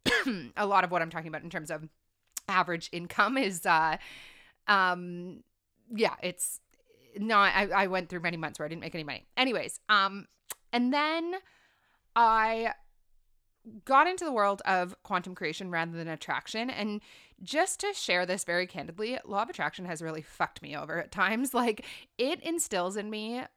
a lot of what I'm talking about in terms of average income is, uh, um, yeah, it's not. I I went through many months where I didn't make any money. Anyways, um, and then I got into the world of quantum creation rather than attraction. And just to share this very candidly, law of attraction has really fucked me over at times. Like it instills in me